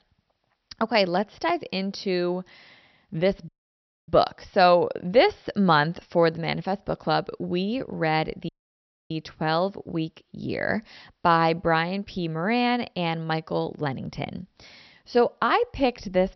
Okay, let's dive into this book. So, this month for the Manifest Book Club, we read The 12 Week Year by Brian P. Moran and Michael Lennington. So, I picked this